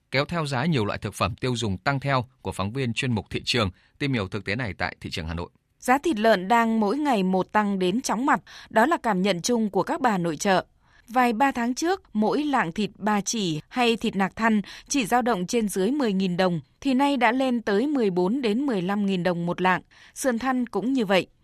kéo theo giá nhiều loại thực phẩm tiêu dùng tăng theo của phóng viên chuyên mục thị trường tìm hiểu thực tế này tại thị trường Hà Nội. Giá thịt lợn đang mỗi ngày một tăng đến chóng mặt, đó là cảm nhận chung của các bà nội trợ. Vài ba tháng trước, mỗi lạng thịt ba chỉ hay thịt nạc thăn chỉ giao động trên dưới 10.000 đồng, thì nay đã lên tới 14-15.000 đồng, đồng một lạng, sườn thăn cũng như vậy.